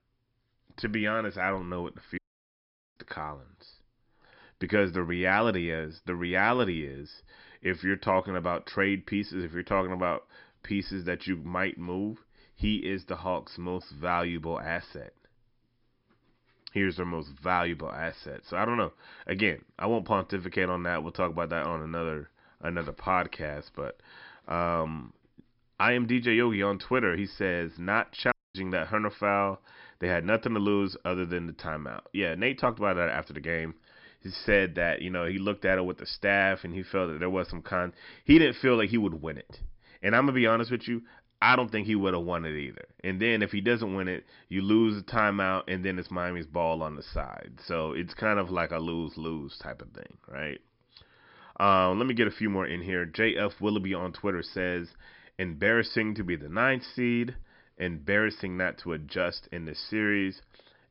to be honest, I don't know what the future Mr. Collins, because the reality is, the reality is, if you're talking about trade pieces, if you're talking about pieces that you might move, he is the Hawks' most valuable asset. Here's their most valuable asset. So I don't know. Again, I won't pontificate on that. We'll talk about that on another. Another podcast, but um, I am DJ Yogi on Twitter. He says, not challenging that Hunter foul. They had nothing to lose other than the timeout. Yeah, Nate talked about that after the game. He said that, you know, he looked at it with the staff and he felt that there was some con. He didn't feel like he would win it. And I'm going to be honest with you, I don't think he would have won it either. And then if he doesn't win it, you lose the timeout and then it's Miami's ball on the side. So it's kind of like a lose lose type of thing, right? Uh, let me get a few more in here. JF Willoughby on Twitter says, embarrassing to be the ninth seed. Embarrassing not to adjust in this series.